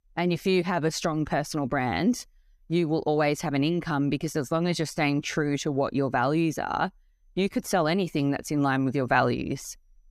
And if you have a strong personal brand, you will always have an income because as long as you're staying true to what your values are, you could sell anything that's in line with your values